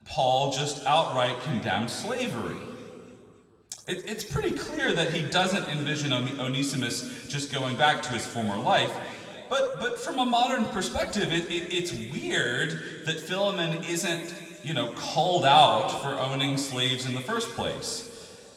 Paul just outright condemn slavery? It, it's pretty clear that he doesn't envision Onesimus just going back to his former life, but, but from a modern perspective, it, it, it's weird that Philemon isn't. You know, called out for owning slaves in the first place.